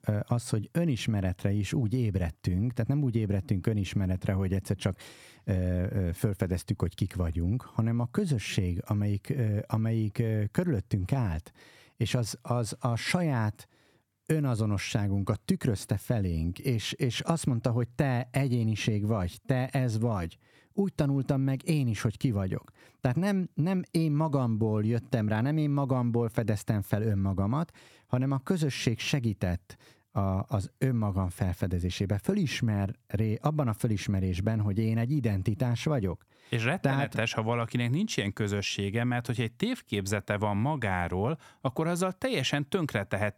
az, hogy önismeretre is úgy ébredtünk, tehát nem úgy ébredtünk önismeretre, hogy egyszer csak Felfedeztük, hogy kik vagyunk, hanem a közösség, amelyik, amelyik körülöttünk állt, és az, az a saját önazonosságunkat tükrözte felénk, és, és azt mondta, hogy te egyéniség vagy, te ez vagy, úgy tanultam meg én is, hogy ki vagyok. Tehát nem, nem én magamból jöttem rá, nem én magamból fedeztem fel önmagamat, hanem a közösség segített. A, az önmagam felfedezésébe. ré, abban a fölismerésben, hogy én egy identitás vagyok. És rettenetes, Tehát... ha valakinek nincs ilyen közössége, mert hogyha egy tévképzete van magáról, akkor azzal teljesen